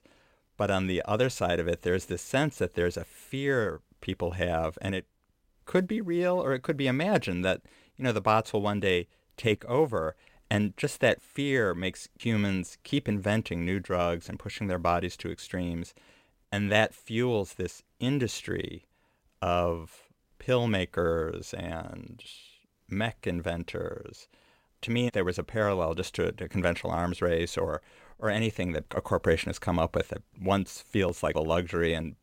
but on the other side of it there's this sense that there's a fear people have and it could be real or it could be imagined that you know the bots will one day take over and just that fear makes humans keep inventing new drugs and pushing their bodies to extremes. and that fuels this industry of pill makers and mech inventors. to me, there was a parallel just to a conventional arms race or, or anything that a corporation has come up with that once feels like a luxury and